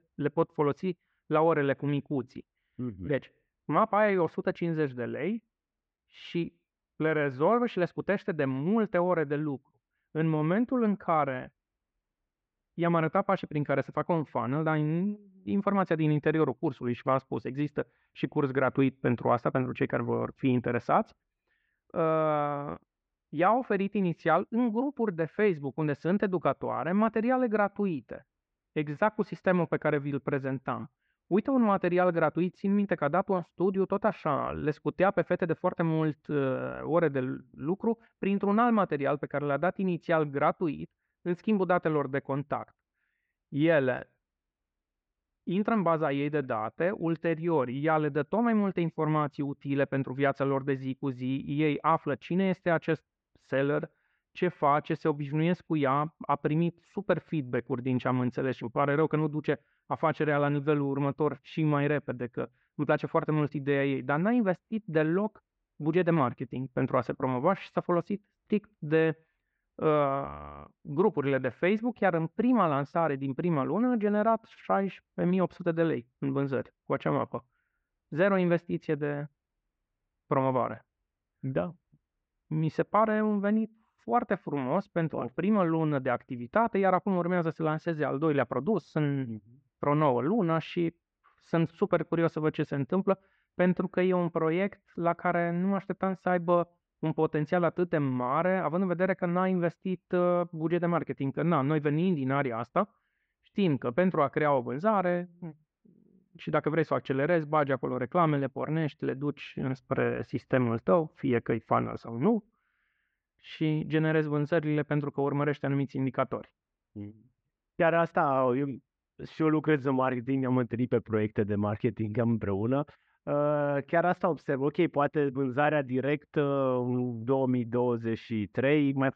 le pot folosi la orele cu micuții. Deci, mapa aia e 150 de lei și le rezolvă și le scutește de multe ore de lucru. În momentul în care i-am arătat pașii prin care se facă un funnel, dar informația din interiorul cursului și v-am spus există și curs gratuit pentru asta, pentru cei care vor fi interesați, uh, i-a oferit inițial în grupuri de Facebook unde sunt educatoare materiale gratuite, exact cu sistemul pe care vi-l prezentam. Uite un material gratuit țin minte că a dat un studiu, tot așa, le scutea pe fete de foarte mult uh, ore de lucru printr-un alt material pe care l a dat inițial gratuit în schimbul datelor de contact. Ele intră în baza ei de date. ulterior, ea le dă tot mai multe informații utile pentru viața lor de zi cu zi. Ei află cine este acest seller ce face, se obișnuiesc cu ea, a primit super feedback-uri din ce am înțeles și îmi pare rău că nu duce afacerea la nivelul următor și mai repede, că îmi place foarte mult ideea ei, dar n-a investit deloc buget de marketing pentru a se promova și s-a folosit strict de uh, grupurile de Facebook, iar în prima lansare din prima lună a generat 16.800 de lei în vânzări cu acea mapă. Zero investiție de promovare. Da. Mi se pare un venit foarte frumos pentru o primă lună de activitate, iar acum urmează să lanseze al doilea produs în o nouă lună și sunt super curios să văd ce se întâmplă, pentru că e un proiect la care nu așteptam să aibă un potențial atât de mare, având în vedere că n-a investit buget de marketing, că nu noi venind din area asta, știm că pentru a crea o vânzare și dacă vrei să o accelerezi, bagi acolo reclamele, pornești, le duci înspre sistemul tău, fie că e funnel sau nu, și generez vânzările pentru că urmărește anumiți indicatori. Chiar asta, eu și eu lucrez în marketing, am întâlnit pe proiecte de marketing împreună, chiar asta observ, ok, poate vânzarea directă în 2023 mai